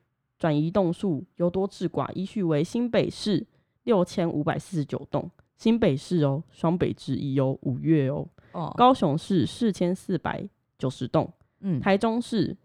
转移栋数由多至寡，依序为新北市六千五百四十九栋，新北市哦，双北之一哦，五月哦。高雄市四千四百九十栋，台中市